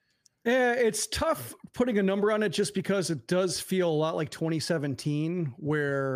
Yeah, it's tough putting a number on it just because it does feel a lot like 2017, where